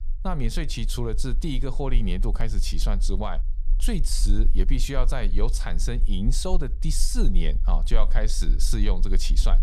。那免税期除了自第一个获利年度开始起算之外，最迟也必须要在有产生营收的第四年啊、哦，就要开始适用这个起算